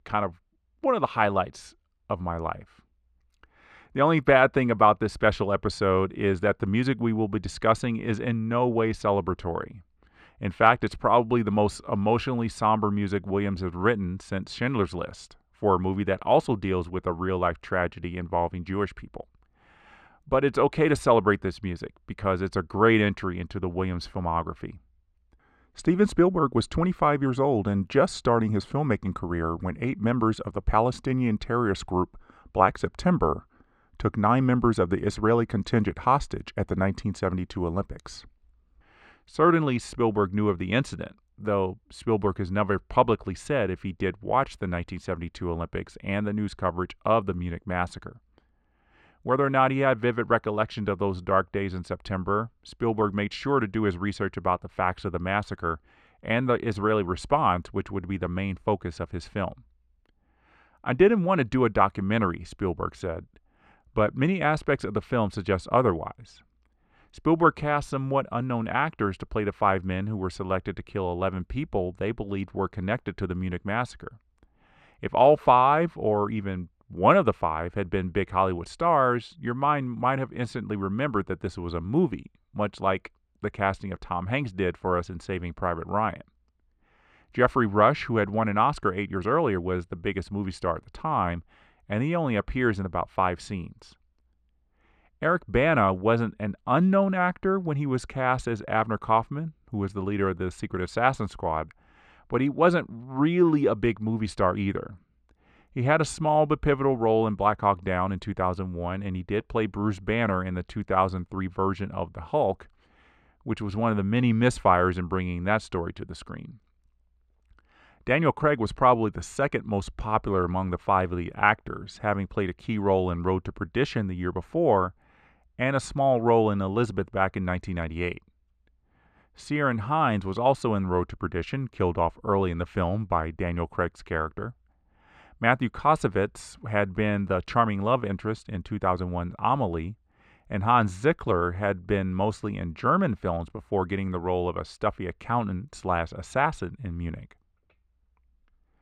kind of one of the highlights of my life. The only bad thing about this special episode is that the music we will be discussing is in no way celebratory. In fact, it's probably the most emotionally somber music Williams has written since Schindler's List for a movie that also deals with a real life tragedy involving Jewish people. But it's okay to celebrate this music because it's a great entry into the Williams filmography. Steven Spielberg was 25 years old and just starting his filmmaking career when eight members of the Palestinian terrorist group Black September took nine members of the Israeli contingent hostage at the 1972 Olympics. Certainly, Spielberg knew of the incident, though Spielberg has never publicly said if he did watch the 1972 Olympics and the news coverage of the Munich massacre. Whether or not he had vivid recollections of those dark days in September, Spielberg made sure to do his research about the facts of the massacre and the Israeli response, which would be the main focus of his film. I didn't want to do a documentary, Spielberg said, but many aspects of the film suggest otherwise. Spielberg cast somewhat unknown actors to play the five men who were selected to kill eleven people they believed were connected to the Munich massacre. If all five, or even one of the five had been Big Hollywood stars, your mind might have instantly remembered that this was a movie, much like the casting of Tom Hanks did for us in Saving Private Ryan. Jeffrey Rush, who had won an Oscar eight years earlier, was the biggest movie star at the time, and he only appears in about five scenes. Eric Banna wasn't an unknown actor when he was cast as Avner Kaufman, who was the leader of the Secret Assassin Squad, but he wasn't really a big movie star either. He had a small but pivotal role in Black Hawk Down in 2001, and he did play Bruce Banner in the 2003 version of The Hulk, which was one of the many misfires in bringing that story to the screen. Daniel Craig was probably the second most popular among the five lead actors, having played a key role in Road to Perdition the year before and a small role in Elizabeth back in 1998. Ciaran Hines was also in Road to Perdition, killed off early in the film by Daniel Craig's character. Matthew Kosovitz had been the charming love interest in 2001's Amelie, and Hans Zickler had been mostly in German films before getting the role of a stuffy accountant/assassin in Munich.